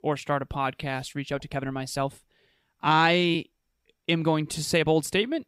or start a podcast, reach out to Kevin or myself. I am going to say a bold statement: